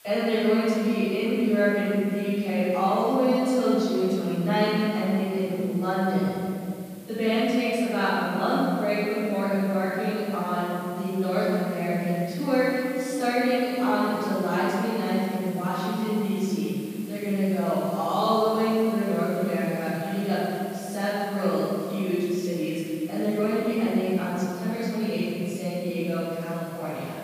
and they're going to be in Europe and the UK all the way until June 29th, ending in London. The band takes about a month break before embarking on the North American tour, starting on July 29th in Washington, D.C. They're gonna go all the way through North America, hitting up several huge cities, and they're going to be ending on September 28th in San Diego, California.